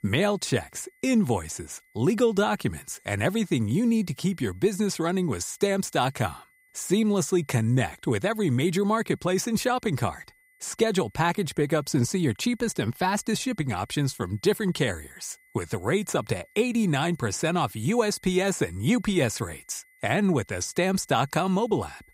Mail checks, invoices, legal documents, and everything you need to keep your business running with Stamps.com seamlessly connect with every major marketplace and shopping cart. Schedule package pickups and see your cheapest and fastest shipping options from different carriers. With rates up to 89% off USPS and UPS rates. And with the Stamps.com mobile app,